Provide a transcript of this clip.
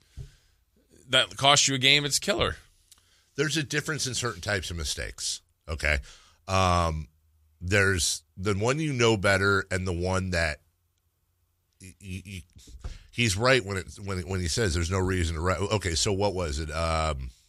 that cost you a game. It's killer. There's a difference in certain types of mistakes. Okay. Um, there's the one you know better and the one that he, he, he's right when it's when it, when he says there's no reason to write. Okay. So what was it? Um,